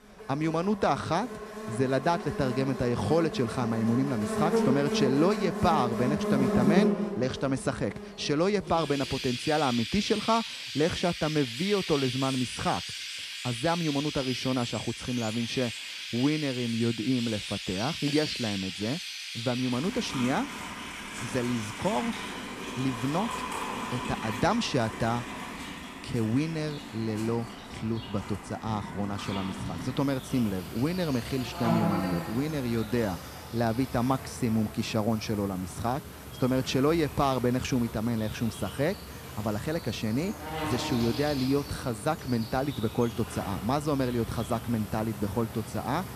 המיומנות האחת, זה לדעת לתרגם את היכולת שלך מהאמונים למשחק, זאת אומרת שלא יהיה פער בין איך שאתה מתאמן לאיך שאתה משחק. שלא יהיה פער בין הפוטנציאל האמיתי שלך לאיך שאתה מביא אותו לזמן משחק. אז זה המיומנות הראשונה שאנחנו צריכים להבין שווינרים יודעים לפתח, okay. יש להם את זה. והמיומנות השנייה זה לזכור לבנות את האדם שאתה כווינר ללא... תלות בתוצאה האחרונה של המשחק. זאת אומרת, שים לב, ווינר מכיל שתי מיומניות. ווינר יודע להביא את המקסימום כישרון שלו למשחק. זאת אומרת, שלא יהיה פער בין איך שהוא מתאמן לאיך שהוא משחק. אבל החלק השני, זה שהוא יודע להיות חזק מנטלית בכל תוצאה. מה זה אומר להיות חזק מנטלית בכל תוצאה?